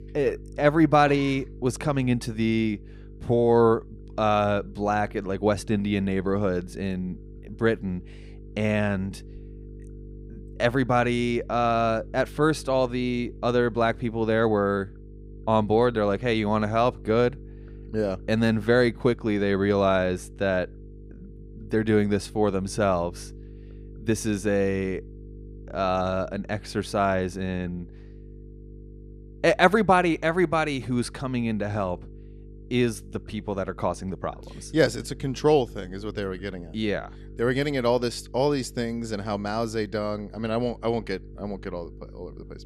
everybody was coming into the poor uh black and like West Indian neighborhoods in Britain and everybody uh at first all the other black people there were on board they're like hey you want to help good. Yeah. And then very quickly they realized that they're doing this for themselves. This is a uh An exercise in everybody. Everybody who's coming in to help is the people that are causing the problems. Yes, it's a control thing, is what they were getting at. Yeah, they were getting at all this, all these things, and how Mao Zedong. I mean, I won't, I won't get, I won't get all the all over the